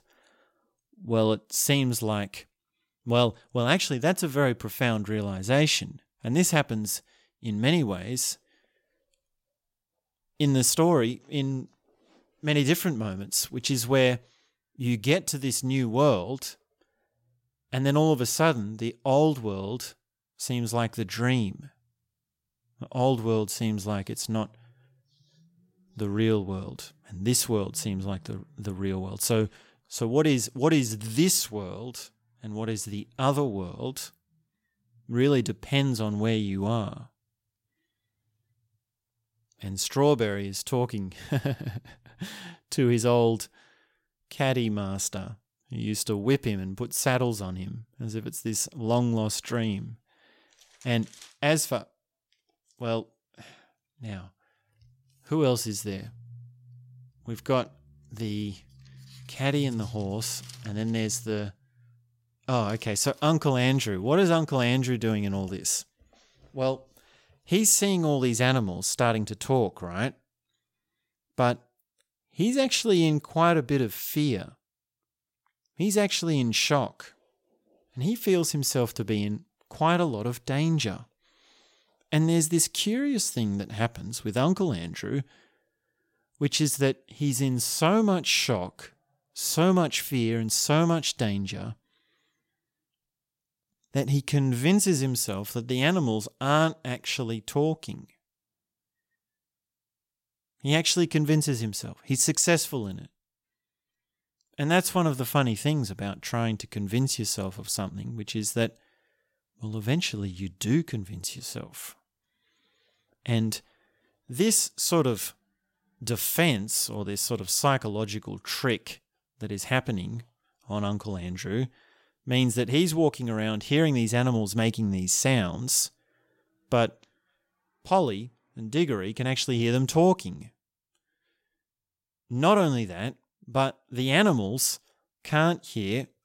well, it seems like. Well, well, actually, that's a very profound realization. And this happens in many ways in the story, in many different moments, which is where you get to this new world, and then all of a sudden, the old world seems like the dream. The old world seems like it's not the real world, and this world seems like the, the real world. So, so what, is, what is this world? And what is the other world really depends on where you are. And Strawberry is talking to his old caddy master who used to whip him and put saddles on him as if it's this long lost dream. And as for, well, now, who else is there? We've got the caddy and the horse, and then there's the. Oh, okay. So, Uncle Andrew, what is Uncle Andrew doing in all this? Well, he's seeing all these animals starting to talk, right? But he's actually in quite a bit of fear. He's actually in shock. And he feels himself to be in quite a lot of danger. And there's this curious thing that happens with Uncle Andrew, which is that he's in so much shock, so much fear, and so much danger. That he convinces himself that the animals aren't actually talking. He actually convinces himself. He's successful in it. And that's one of the funny things about trying to convince yourself of something, which is that, well, eventually you do convince yourself. And this sort of defense or this sort of psychological trick that is happening on Uncle Andrew. Means that he's walking around hearing these animals making these sounds, but Polly and Diggory can actually hear them talking. Not only that, but the animals can't hear